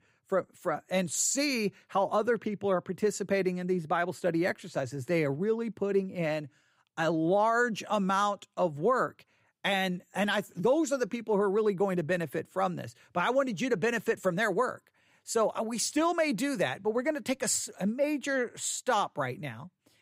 from, from and see how other people are participating in these Bible study exercises. They are really putting in a large amount of work and and i those are the people who are really going to benefit from this but i wanted you to benefit from their work so uh, we still may do that but we're going to take a, a major stop right now